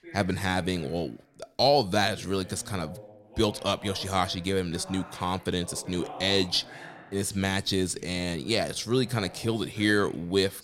have been having well all of that has really just kind of built up Yoshihashi gave him this new confidence, this new edge in his matches and yeah it's really kind of killed it here with